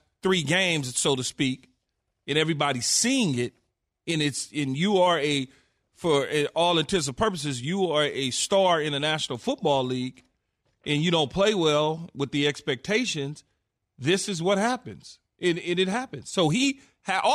three games so to speak and everybody's seeing it and it's and you are a for all intents and purposes you are a star in the national football league and you don't play well with the expectations this is what happens and, and it happens so he